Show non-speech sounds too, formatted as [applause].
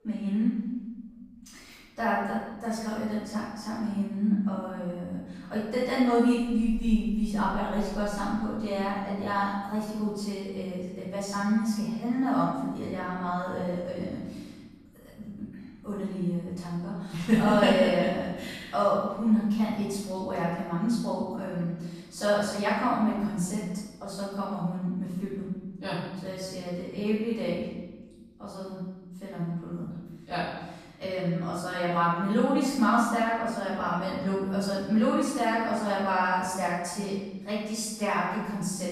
med hende der der der skrev jeg den sang sammen med hende og og den måde vi vi vi, vi arbejder rigtig godt sammen på det er at jeg er rigtig god til øh, hvad sangene skal handle om fordi at jeg har meget øh, øh, øh, underlige øh, tanker. Og, øh, [laughs] og, hun kan et sprog, og jeg kan mange sprog. Øhm, så, så jeg kommer med et koncept, og så kommer hun med fyldet. Yeah. Så jeg siger, det er æble i dag. Og så finder hun på noget. Yeah. Øhm, og så er jeg bare melodisk meget stærk, og så er jeg bare melo- melodisk stærk, og så er jeg bare stærk til rigtig stærke